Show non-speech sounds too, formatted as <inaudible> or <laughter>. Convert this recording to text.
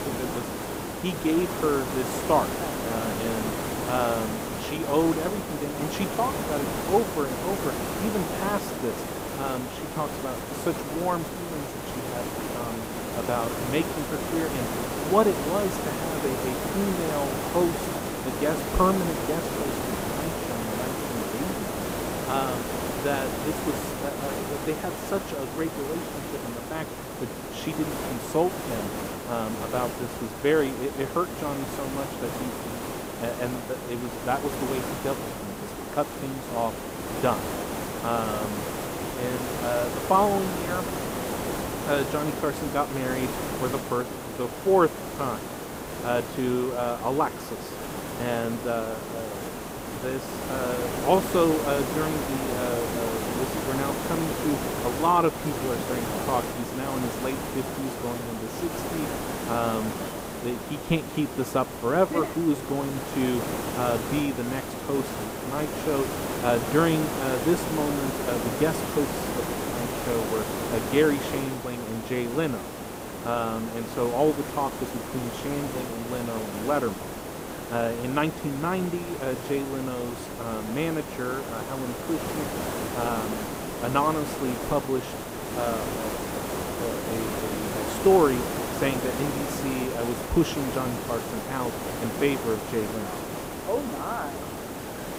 it was he gave her this start. Right. Uh, and um, she owed everything to him. And she talked about it over and over, even past this. Um, she talks about such warm feelings that she had for Johnny mm-hmm. about making her career and what it was to have a, a female host, a guest, permanent guest host of The Tonight Show in the 1980s. Mm-hmm. Um, that this was, uh, that they had such a great relationship. And the fact that, she didn't consult him, um, about this was very, it, it hurt Johnny so much that he, he, and that it was, that was the way he dealt with things was to cut things off done. Right. Um, and uh, the following year, uh, Johnny Carson got married for the first, the fourth time, uh, to uh, Alexis and uh, uh, this uh also uh during the uh, uh this is, we're now coming to a lot of people are starting to talk he's now in his late 50s going into 60 um, he can't keep this up forever <laughs> who's going to uh be the next host of the tonight show uh during uh this moment uh, the guest hosts of the tonight show were uh, Gary Shandling and Jay Leno um, and so all the talk was between Shandling and Leno and Letterman uh, in 1990 uh, Jay Leno's uh, manager uh, Helen Kushnick um, anonymously published uh, uh, uh, a, a story saying that NBC uh, was pushing Johnny Carson out in favor of Jay Leno. <gasps> oh my.